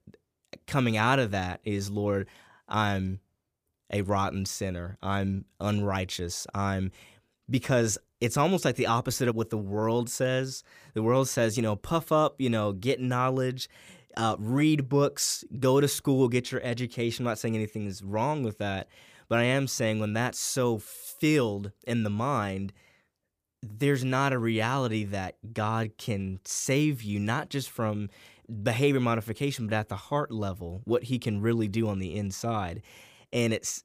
coming out of that is, "Lord, I'm a rotten sinner. I'm unrighteous. I'm because it's almost like the opposite of what the world says. The world says, you know, puff up, you know, get knowledge, uh, read books, go to school, get your education. I'm not saying anything is wrong with that, but I am saying when that's so filled in the mind, there's not a reality that God can save you, not just from behavior modification, but at the heart level, what He can really do on the inside. And it's,